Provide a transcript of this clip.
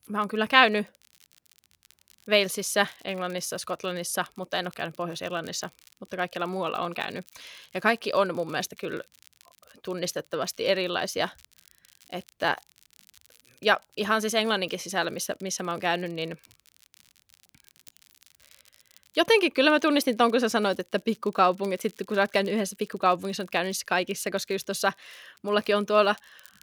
mä oon kyllä käynyt Walesissa, Englannissa, Skotlannissa, mutta en ole käynyt Pohjois-Irlannissa, mutta kaikilla muualla on käynyt. Ja kaikki on mun mielestä kyllä tunnistettavasti erilaisia. Että ja ihan siis englanninkin sisällä, missä, missä mä oon käynyt, niin jotenkin kyllä mä tunnistin ton, kun sä sanoit, että pikkukaupungit, sitten kun sä oot käynyt yhdessä pikkukaupungissa, oot käynyt kaikissa, koska just tuossa mullakin on tuolla